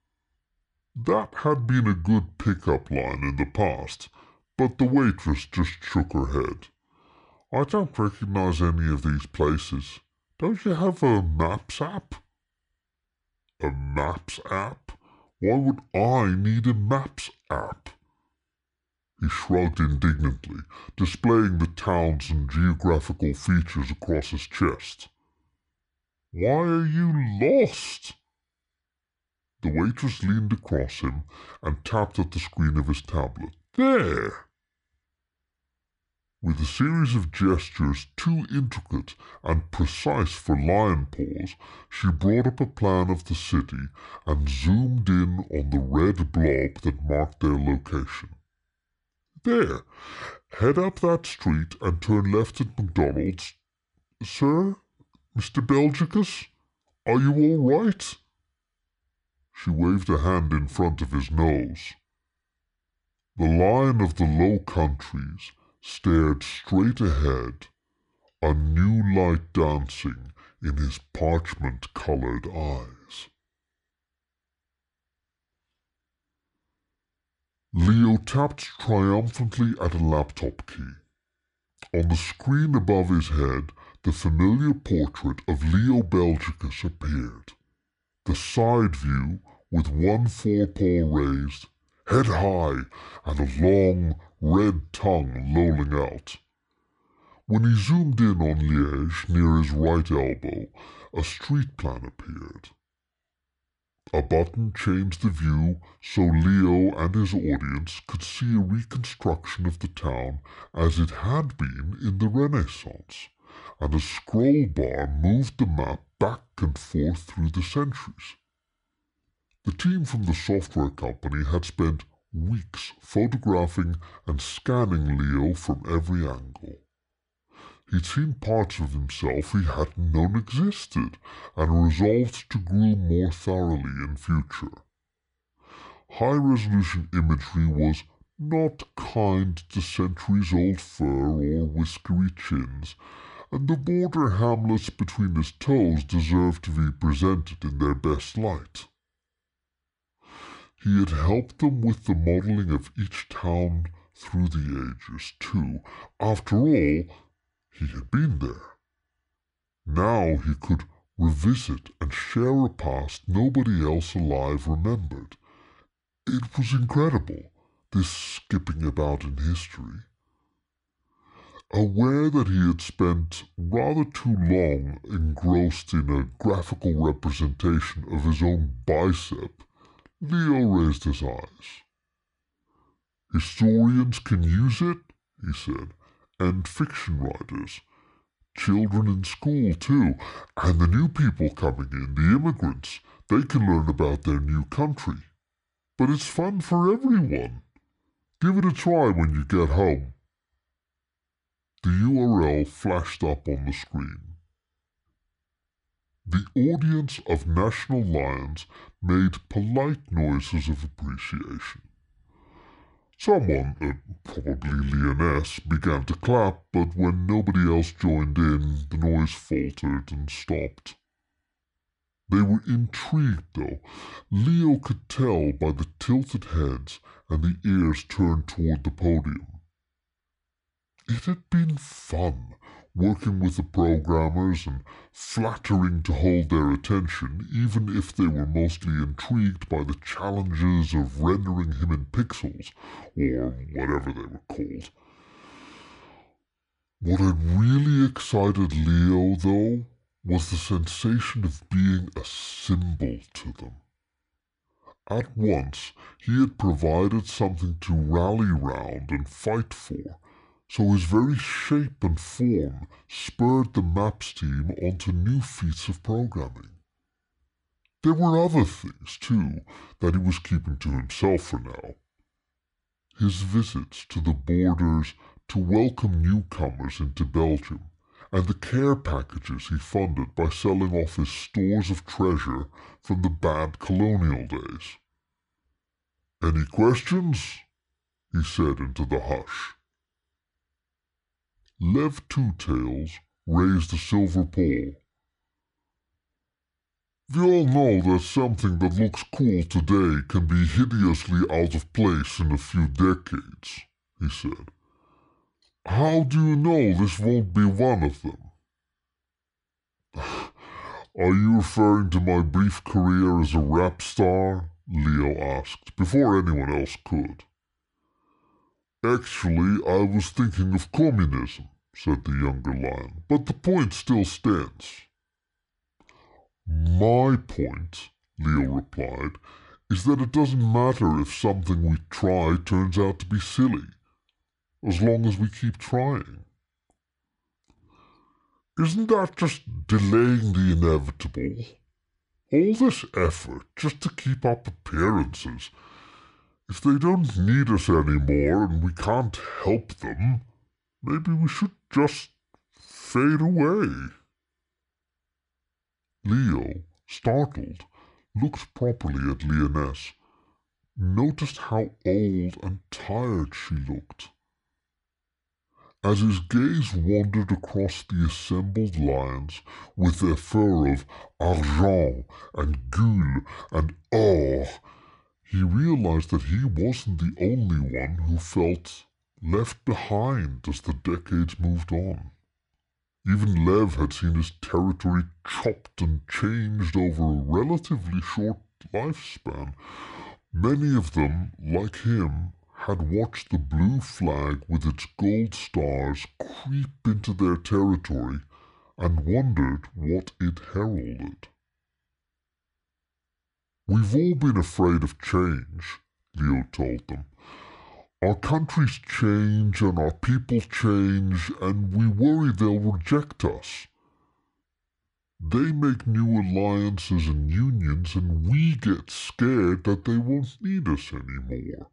That had been a good pickup line in the past, but the waitress just shook her head. I don't recognize any of these places. Don't you have a maps app? A maps app? Why would I need a maps app? He shrugged indignantly, displaying the towns and geographical features across his chest. Why are you lost? The waitress leaned across him and tapped at the screen of his tablet. There! With a series of gestures too intricate and precise for lion paws, she brought up a plan of the city and zoomed in on the red blob that marked their location. There! Head up that street and turn left at McDonald's. Sir? Mr. Belgicus? Are you all right? She waved a hand in front of his nose. The lion of the Low Countries stared straight ahead. A new light dancing in his parchment colored eyes. Leo tapped triumphantly at a laptop key. On the screen above his head, the familiar portrait of Leo Belgicus appeared. The side view with one forepaw raised, head high, and a long, red tongue lolling out. When he zoomed in on Liege near his right elbow, a street plan appeared. A button changed the view so Leo and his audience could see a reconstruction of the town as it had been in the Renaissance, and a scroll bar moved the map back and forth through the centuries. The team from the software company had spent weeks photographing and scanning Leo from every angle. He'd seen parts of himself he hadn't known existed, and resolved to groom more thoroughly in future. High resolution imagery was not kind to centuries old fur or whiskery chins, and the border hamlets between his toes deserved to be presented in their best light. He had helped them with the modelling of each town through the ages, too. After all, he had been there. Now he could revisit and share a past nobody else alive remembered. It was incredible, this skipping about in history. Aware that he had spent rather too long engrossed in a graphical representation of his own bicep, Leo raised his eyes. Historians can use it, he said, and fiction writers. Children in school too, and the new people coming in—the immigrants—they can learn about their new country. But it's fun for everyone. Give it a try when you get home. The URL flashed up on the screen. The audience of national lions made polite noises of appreciation. Someone, uh, probably Leoness, began to clap, but when nobody else joined in, the noise faltered and stopped. They were intrigued, though. Leo could tell by the tilted heads and the ears turned toward the podium. It had been fun working with the programmers and flattering to hold their attention even if they were mostly intrigued by the challenges of rendering him in pixels or whatever they were called What had really excited Leo though was the sensation of being a symbol to them At once he had provided something to rally round and fight for so his very shape and form spurred the maps team onto new feats of programming There were other things too that he was keeping to himself for now his visits to the borders to welcome newcomers into Belgium, and the care packages he funded by selling off his stores of treasure from the bad colonial days. Any questions? he said into the hush. Lev Two Tails raised a silver paw. We all know that something that looks cool today can be hideously out of place in a few decades, he said. How do you know this won't be one of them? Are you referring to my brief career as a rap star? Leo asked before anyone else could. Actually, I was thinking of communism, said the younger lion, but the point still stands. My point, Leo replied, is that it doesn't matter if something we try turns out to be silly, as long as we keep trying. Isn't that just delaying the inevitable? All this effort just to keep up appearances. If they don't need us anymore and we can't help them, maybe we should just fade away. Leo, startled, looked properly at Leoness. Noticed how old and tired she looked. As his gaze wandered across the assembled lions with their fur of argent and gules and or, he realized that he wasn't the only one who felt left behind as the decades moved on. Even Lev had seen his territory chopped and changed over a relatively short lifespan. Many of them, like him, had watched the blue flag with its gold stars creep into their territory and wondered what it heralded. We've all been afraid of change, Leo told them. Our countries change and our people change, and we worry they'll reject us. They make new alliances and unions, and we get scared that they won't need us anymore.